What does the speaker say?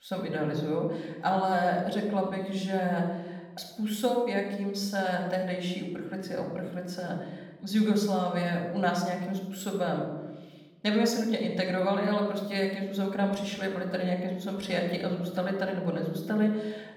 idealizuju, ale řekla bych, že způsob, jakým se tehdejší uprchlici a uprchlice z Jugoslávie u nás nějakým způsobem, nevím, jestli nutně integrovali, ale prostě jakým způsobem k nám přišli, byli tady nějakým způsobem přijati a zůstali tady nebo nezůstali,